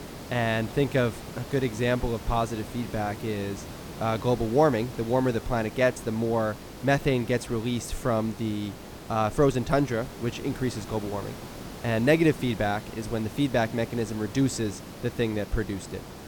and think of a good example of positive feedback is uh, global warming. the warmer the planet gets, the more methane gets released from the uh, frozen tundra, which increases global warming. and negative feedback is when the feedback mechanism reduces the thing that produced it.